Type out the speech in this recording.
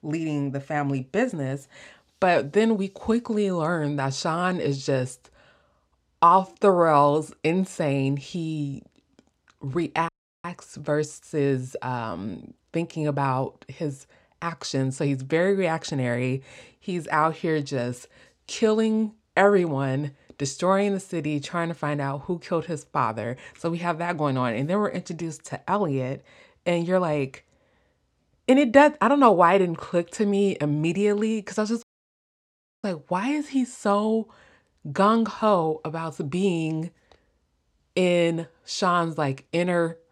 leading the family business. But then we quickly learn that Sean is just off the rails, insane. He reacts versus um, thinking about his actions. So he's very reactionary. He's out here just killing everyone, destroying the city, trying to find out who killed his father. So we have that going on. And then we're introduced to Elliot, and you're like, and it does, I don't know why it didn't click to me immediately. Cause I was just like, why is he so gung ho about being in Sean's like inner